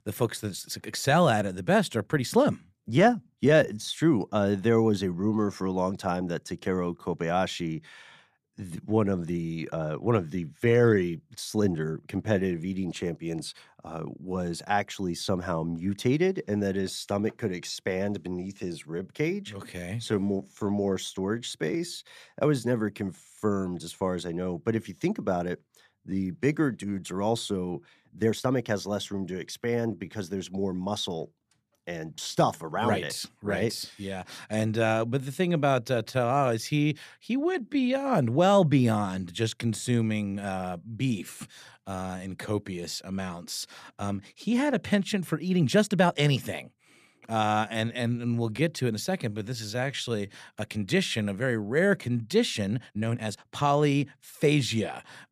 the folks that excel at it the best are pretty slim. Yeah, yeah, it's true. Uh, there was a rumor for a long time that Takeru Kobayashi. One of the uh, one of the very slender competitive eating champions uh, was actually somehow mutated, and that his stomach could expand beneath his rib cage. Okay. So mo- for more storage space, that was never confirmed, as far as I know. But if you think about it, the bigger dudes are also their stomach has less room to expand because there's more muscle. And stuff around right, it, right? yeah, and uh, but the thing about uh, Ta'a is he he went beyond, well beyond just consuming uh, beef uh, in copious amounts. Um, he had a penchant for eating just about anything. Uh, and, and we'll get to it in a second, but this is actually a condition, a very rare condition known as polyphagia,